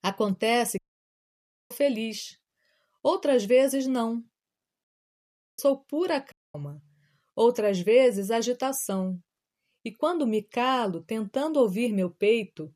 Acontece feliz, outras vezes não. sou pura calma, outras vezes agitação. E quando me calo tentando ouvir meu peito,